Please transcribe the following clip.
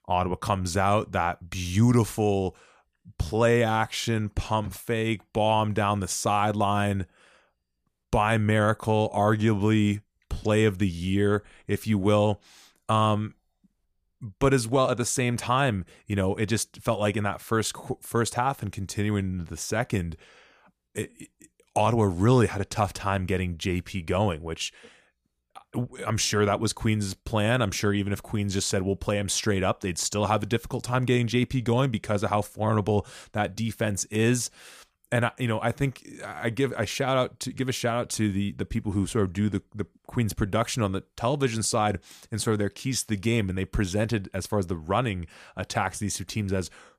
Ottawa comes out. That beautiful play action, pump fake, bomb down the sideline by miracle, arguably play of the year if you will um but as well at the same time you know it just felt like in that first first half and continuing into the second it, it, Ottawa really had a tough time getting JP going which I'm sure that was Queen's plan I'm sure even if Queen's just said we'll play him straight up they'd still have a difficult time getting JP going because of how formidable that defense is and I you know, I think I give I shout out to give a shout out to the, the people who sort of do the, the Queen's production on the television side and sort of their keys to the game. And they presented as far as the running attacks these two teams as